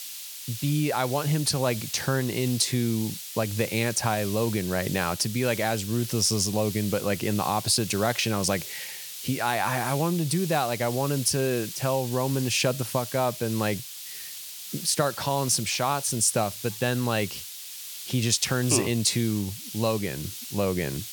be, I want him to like turn into like the anti Logan right now to be like as ruthless as Logan, but like in the opposite direction, I was like, he, I, I, I want him to do that. Like I want him to tell Roman to shut the fuck up and like, start calling some shots and stuff, but then like he just turns hmm. into Logan. Logan.